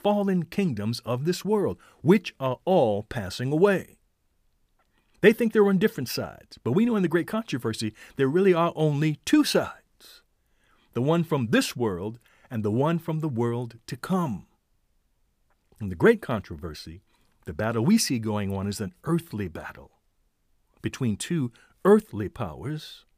fallen kingdoms of this world, which are all passing away. They think they're on different sides, but we know in the great controversy there really are only two sides. The one from this world and the one from the world to come. In the great controversy, the battle we see going on is an earthly battle between two earthly powers,